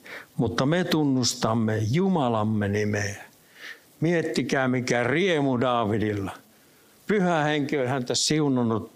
mutta me tunnustamme Jumalamme nimeä. Miettikää mikä riemu Daavidilla. Pyhä henki on häntä siunannut,